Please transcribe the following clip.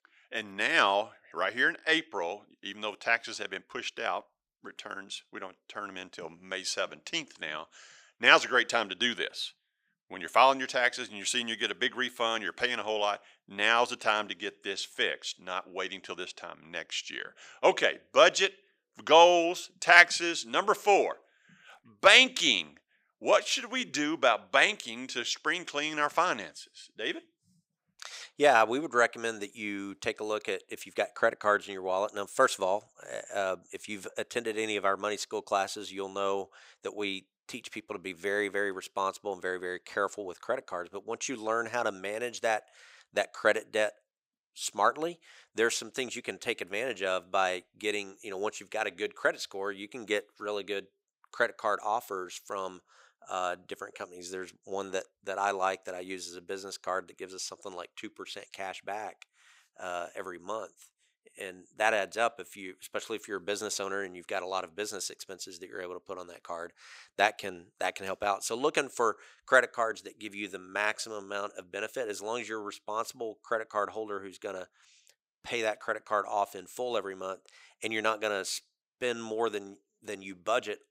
And now, right here in April, even though taxes have been pushed out, returns, we don't turn them in until May 17th now. Now's a great time to do this. When you're filing your taxes and you're seeing you get a big refund, you're paying a whole lot, now's the time to get this fixed, not waiting till this time next year. Okay, budget, goals, taxes. Number four, banking. What should we do about banking to spring clean our finances? David? Yeah, we would recommend that you take a look at if you've got credit cards in your wallet. Now, first of all, uh, if you've attended any of our money school classes, you'll know that we. Teach people to be very, very responsible and very, very careful with credit cards. But once you learn how to manage that, that credit debt smartly, there's some things you can take advantage of by getting, you know, once you've got a good credit score, you can get really good credit card offers from uh, different companies. There's one that that I like that I use as a business card that gives us something like two percent cash back uh, every month, and that adds up if you, especially if you're a business owner and you've got a lot of business expenses that you're able to put on that card. That can that can help out So looking for credit cards that give you the maximum amount of benefit as long as you're a responsible credit card holder who's gonna pay that credit card off in full every month and you're not gonna spend more than than you budget